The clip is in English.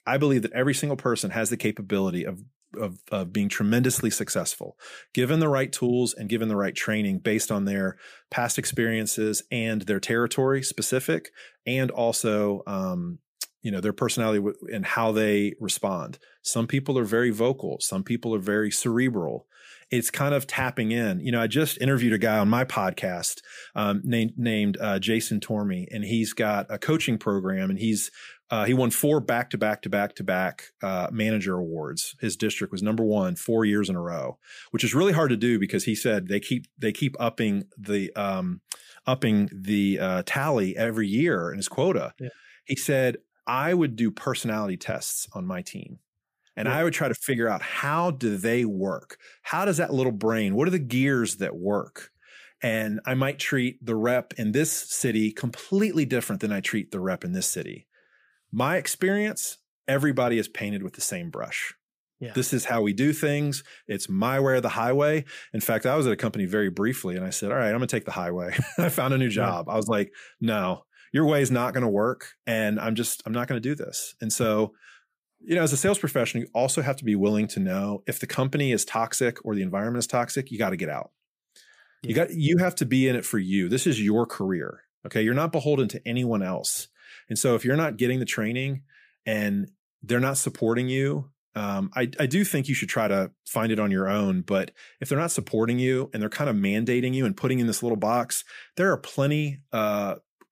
I believe that every single person has the capability of of of being tremendously successful given the right tools and given the right training based on their past experiences and their territory specific and also um you know their personality and how they respond some people are very vocal some people are very cerebral it's kind of tapping in you know i just interviewed a guy on my podcast um named, named uh, jason tormey and he's got a coaching program and he's uh he won four back to back to back to back uh manager awards his district was number 1 four years in a row which is really hard to do because he said they keep they keep upping the um upping the uh tally every year in his quota yeah. he said i would do personality tests on my team and yeah. i would try to figure out how do they work how does that little brain what are the gears that work and i might treat the rep in this city completely different than i treat the rep in this city my experience everybody is painted with the same brush yeah. this is how we do things it's my way of the highway in fact i was at a company very briefly and i said all right i'm going to take the highway i found a new job yeah. i was like no your way is not going to work, and I'm just—I'm not going to do this. And so, you know, as a sales professional, you also have to be willing to know if the company is toxic or the environment is toxic. You got to get out. Yeah. You got—you have to be in it for you. This is your career, okay? You're not beholden to anyone else. And so, if you're not getting the training and they're not supporting you, I—I um, I do think you should try to find it on your own. But if they're not supporting you and they're kind of mandating you and putting in this little box, there are plenty. Uh,